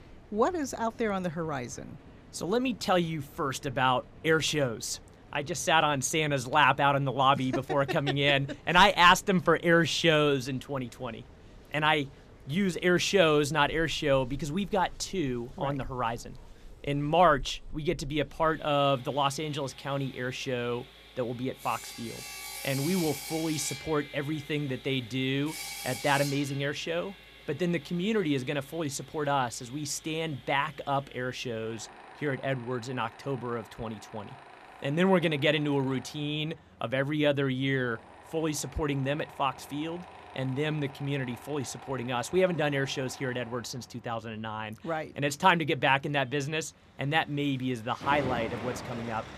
What is out there on the horizon? So let me tell you first about air shows. I just sat on Santa's lap out in the lobby before coming in, and I asked them for air shows in 2020. And I use air shows, not air show, because we've got two right. on the horizon. In March, we get to be a part of the Los Angeles County Air Show that will be at Fox Field. And we will fully support everything that they do at that amazing air show. But then the community is going to fully support us as we stand back up air shows. Here at Edwards in October of 2020. And then we're going to get into a routine of every other year fully supporting them at Fox Field and them, the community, fully supporting us. We haven't done air shows here at Edwards since 2009. Right. And it's time to get back in that business. And that maybe is the highlight of what's coming up